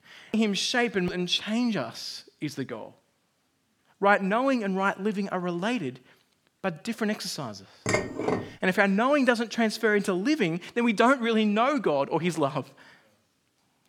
Him shape and change us is the goal. Right knowing and right living are related, but different exercises. And if our knowing doesn't transfer into living, then we don't really know God or His love.